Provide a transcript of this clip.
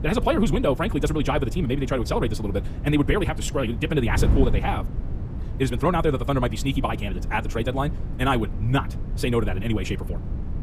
that has a player whose window, frankly, doesn't really jive with the team, and maybe they try to accelerate this a little bit, and they would barely have to scray, dip into the asset pool that they have. It has been thrown out there that the Thunder might be sneaky buy candidates at the trade deadline, and I would not say no to that in any way, shape, or form